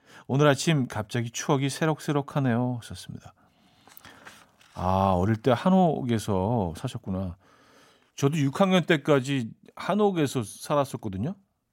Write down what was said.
오늘 아침 갑자기 추억이 새록새록 하네요. 썼습니다. 아 어릴 때 한옥에서 사셨구나. 저도 (6학년) 때까지 한옥에서 살았었거든요